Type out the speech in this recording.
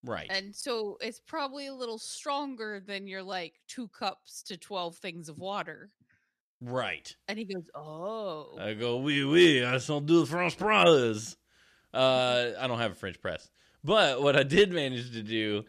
right? And so it's probably a little stronger than your like two cups to twelve things of water, right? And he goes, oh, I go, we oui, oui, I don't do the French press. Uh, I don't have a French press, but what I did manage to do